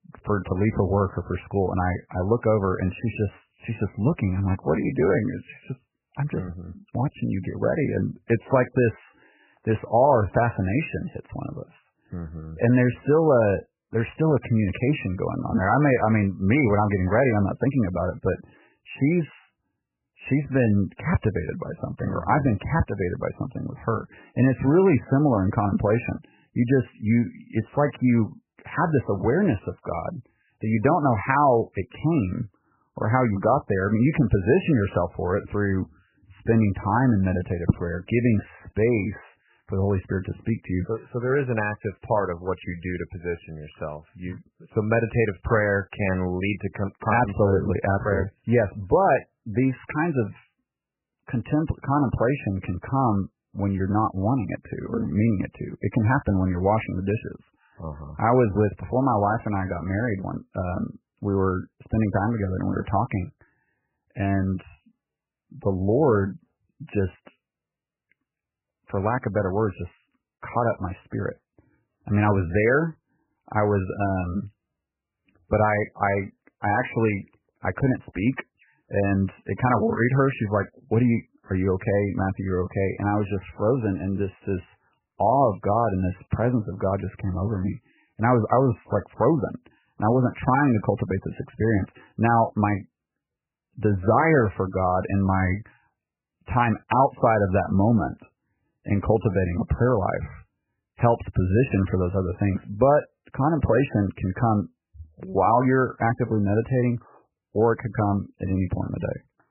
for to leave for work or for school and I I look over and she's just she's just looking I'm like, what are you doing? And she's just I'm just Mm -hmm. watching you get ready. And it's like this this awe or fascination hits one of us. Mm -hmm. And there's still a there's still a communication going on there. I may I mean me, when I'm getting ready, I'm not thinking about it, but she's she's been captivated by something Mm -hmm. or I've been captivated by something with her. And it's really similar in contemplation. You just you it's like you have this awareness of God that you don't know how it came or how you got there. I mean, you can position yourself for it through spending time in meditative prayer, giving space for the Holy Spirit to speak to you. So, so there is an active part of what you do to position yourself. You So, meditative prayer can lead to con- contemplation. Absolutely. Absolutely. Prayer. Yes. But these kinds of contempl- contemplation can come when you're not wanting it to or meaning it to. It can happen when you're washing the dishes. Uh-huh. I was with before my wife and I got married. One, um, we were spending time together and we were talking, and the Lord just, for lack of better words, just caught up my spirit. I mean, I was there, I was, um, but I, I, I actually I couldn't speak, and it kind of worried her. She's like, "What are you? Are you okay, Matthew? You're okay?" And I was just frozen, in this, this. Awe of God and this presence of God just came over me. And I was, I was like frozen. And I wasn't trying to cultivate this experience. Now, my desire for God and my time outside of that moment in cultivating a prayer life helps position for those other things. But contemplation can come while you're actively meditating, or it could come at any point in the day.